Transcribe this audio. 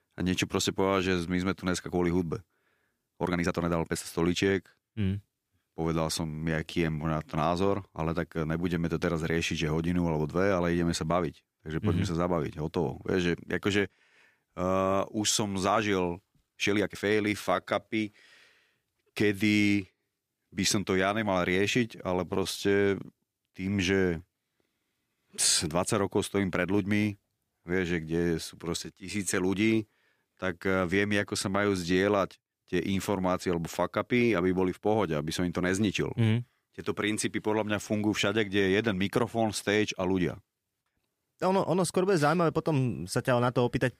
A niečo proste povedať, že my sme tu dneska kvôli hudbe. Organizátor nedal 500 stoličiek, mm povedal som, aký je mňa to názor, ale tak nebudeme to teraz riešiť, že hodinu alebo dve, ale ideme sa baviť, takže poďme mm-hmm. sa zabaviť, hotovo. Vieš, že, akože, uh, už som zažil všelijaké faily, fuck upy, kedy by som to ja nemal riešiť, ale proste tým, že s 20 rokov stojím pred ľuďmi, vieš, že, kde sú proste tisíce ľudí, tak uh, viem, ako sa majú zdieľať tie informácie alebo fuck upy, aby boli v pohode, aby som im to nezničil. Mm-hmm. Tieto princípy podľa mňa fungujú všade, kde je jeden mikrofón, stage a ľudia. Ono, ono skôr bude zaujímavé, potom sa ťa na to opýtať